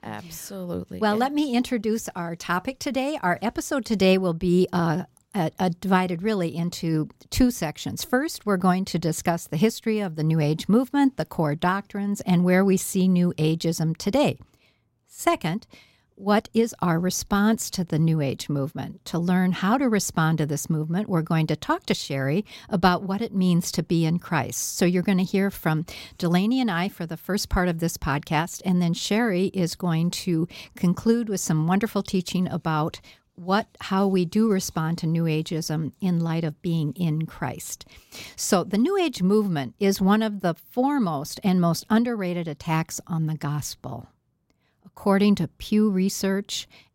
Absolutely. Well, yes. let me introduce our topic today. Our episode today will be a uh, uh, divided really into two sections. First, we're going to discuss the history of the New Age movement, the core doctrines, and where we see New Ageism today. Second, what is our response to the New Age movement? To learn how to respond to this movement, we're going to talk to Sherry about what it means to be in Christ. So you're going to hear from Delaney and I for the first part of this podcast, and then Sherry is going to conclude with some wonderful teaching about what how we do respond to new ageism in light of being in christ so the new age movement is one of the foremost and most underrated attacks on the gospel according to pew research